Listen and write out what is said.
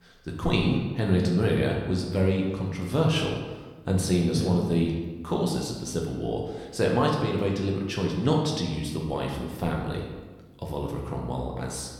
the Queen Henrietta Maria was very controversial and seen as yeah. one of the causes of the Civil War. So it might have been a very deliberate choice not to use the wife or family of Oliver Cromwell as